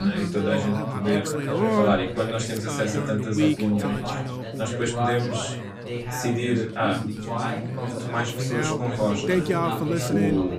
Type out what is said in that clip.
And I'll have my picks later on uh, during the week to let you know who I'm picking from there and on the main event as well. But for now, thank y'all for listening.